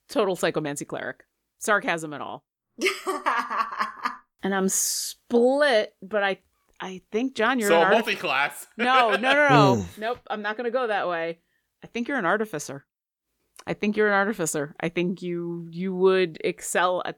total psychomancy cleric. Sarcasm at all? and I'm split, but I I think John, you're so multi class. no, no, no, no, nope. I'm not going to go that way. I think you're an artificer. I think you're an artificer. I think you you would excel at